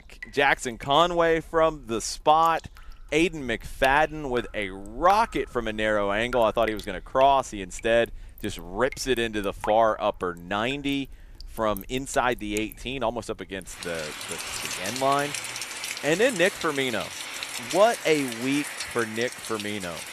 Jackson Conway from the spot. Aiden McFadden with a rocket from a narrow angle. I thought he was going to cross. He instead just rips it into the far upper 90 from inside the 18, almost up against the, the, the end line. And then Nick Firmino. What a week for Nick Firmino.